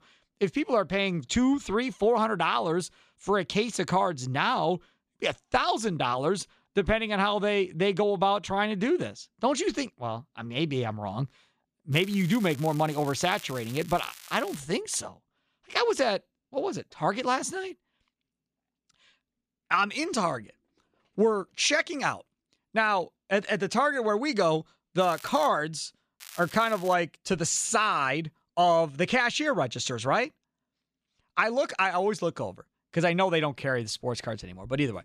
if people are paying two three four hundred dollars for a case of cards now a thousand dollars depending on how they they go about trying to do this don't you think well maybe i'm wrong maybe you do make more money over saturating it but i don't think so like i was at what was it target last night i'm in target we're checking out now at, at the target where we go the cards are kind of like to the side of the cashier registers right i look i always look over because i know they don't carry the sports cards anymore but either way